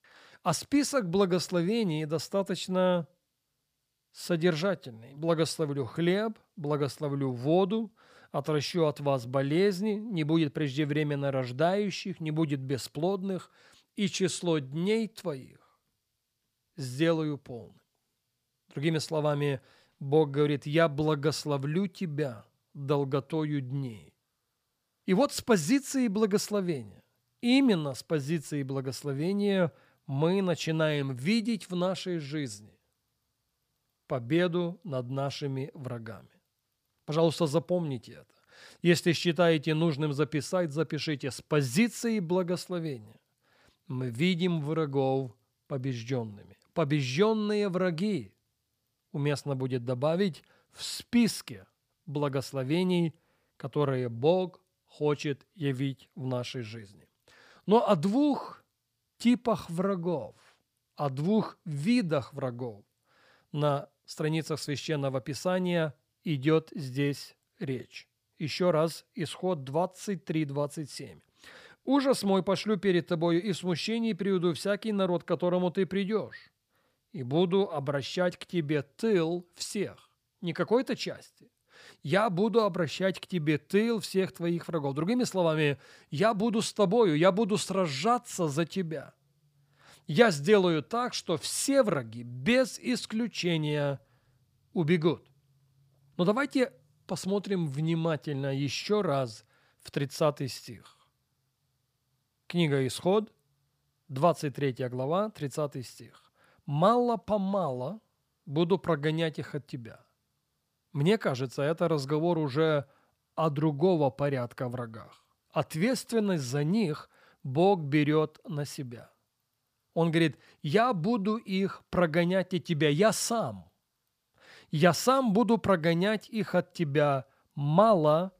А список благословений достаточно содержательный. Благословлю хлеб, благословлю воду, отращу от вас болезни, не будет преждевременно рождающих, не будет бесплодных и число дней твоих сделаю полный. Другими словами, Бог говорит, я благословлю тебя долготою дней. И вот с позиции благословения, именно с позиции благословения мы начинаем видеть в нашей жизни победу над нашими врагами. Пожалуйста, запомните это. Если считаете нужным записать, запишите. С позиции благословения мы видим врагов побежденными побежденные враги. Уместно будет добавить в списке благословений, которые Бог хочет явить в нашей жизни. Но о двух типах врагов, о двух видах врагов на страницах Священного Писания идет здесь речь. Еще раз, исход 23-27. «Ужас мой пошлю перед тобою, и смущение приведу всякий народ, к которому ты придешь» и буду обращать к тебе тыл всех. Не какой-то части. Я буду обращать к тебе тыл всех твоих врагов. Другими словами, я буду с тобою, я буду сражаться за тебя. Я сделаю так, что все враги без исключения убегут. Но давайте посмотрим внимательно еще раз в 30 стих. Книга Исход, 23 глава, 30 стих мало помало буду прогонять их от тебя. Мне кажется, это разговор уже о другого порядка в врагах. Ответственность за них Бог берет на себя. Он говорит, я буду их прогонять от тебя, я сам. Я сам буду прогонять их от тебя